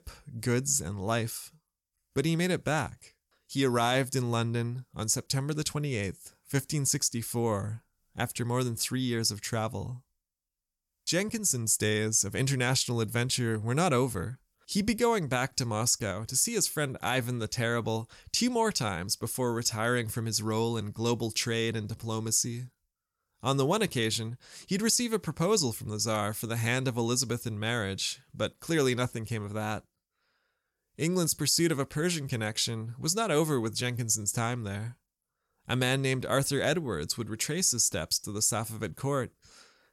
goods, and life. But he made it back. He arrived in London on September the 28th, 1564, after more than three years of travel. Jenkinson's days of international adventure were not over. He'd be going back to Moscow to see his friend Ivan the Terrible two more times before retiring from his role in global trade and diplomacy. On the one occasion, he'd receive a proposal from the Tsar for the hand of Elizabeth in marriage, but clearly nothing came of that. England's pursuit of a Persian connection was not over with Jenkinson's time there. A man named Arthur Edwards would retrace his steps to the Safavid court.